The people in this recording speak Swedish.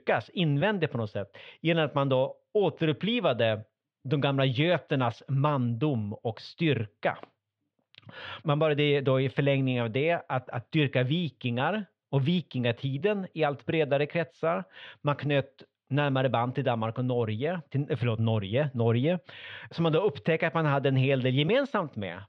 invändigt på något sätt genom att man då återupplivade de gamla göternas mandom och styrka. Man började då i förlängning av det att, att dyrka vikingar och vikingatiden i allt bredare kretsar. Man knöt närmare band till Danmark och Norge, till, förlåt, Norge, Norge. Som man då upptäckte att man hade en hel del gemensamt med,